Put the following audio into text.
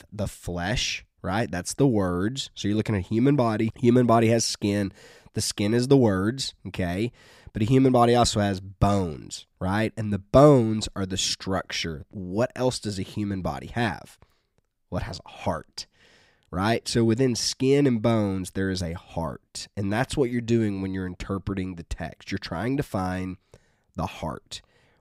the flesh Right? That's the words. So you're looking at a human body. Human body has skin. The skin is the words. Okay. But a human body also has bones. Right? And the bones are the structure. What else does a human body have? What has a heart? Right? So within skin and bones, there is a heart. And that's what you're doing when you're interpreting the text. You're trying to find the heart.